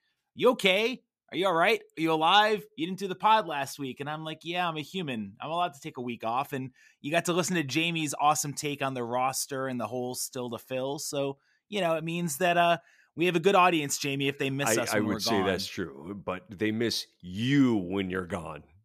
"You okay? Are you all right? Are you alive? You didn't do the pod last week." And I'm like, "Yeah, I'm a human. I'm allowed to take a week off." And you got to listen to Jamie's awesome take on the roster and the holes still to fill. So you know it means that uh we have a good audience, Jamie. If they miss I, us, when I would we're gone. say that's true. But they miss you when you're gone.